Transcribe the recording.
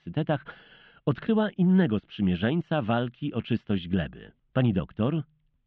odkryła innego sprzymierzeńca walki o czystość gleby. Pani doktor,